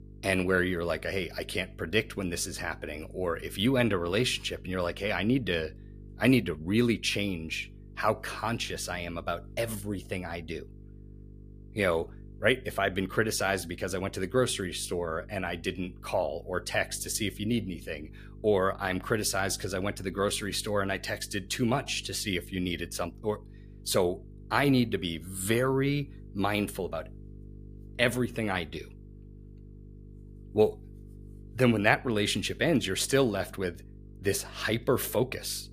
And where you're like, hey, I can't predict when this is happening. Or if you end a relationship and you're like, hey, I need to, I need to really change how conscious I am about everything I do. You know, right? If I've been criticized because I went to the grocery store and I didn't call or text to see if you need anything, or I'm criticized because I went to the grocery store and I texted too much to see if you needed something. Or, so I need to be very mindful about everything I do. Well, then when that relationship ends, you're still left with this hyper focus